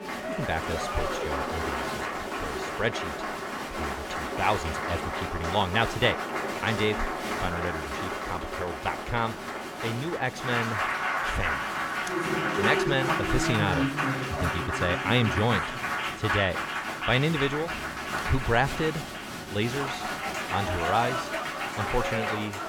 you can back us, support the show, and get access to the full spreadsheet through the 2000s as we keep reading along. Now, today, I'm Dave, the founder and editor in chief, comicbookherald.com, a new X-Men fan, an X-Men aficionado. I think you could say, I am joined today by an individual who grafted lasers onto her eyes. Unfortunately,